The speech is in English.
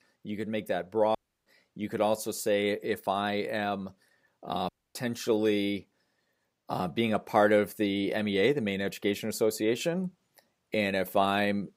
you could make that broad you could also say if i am uh, potentially. Uh, being a part of the MEA, the Maine Education Association, and if I'm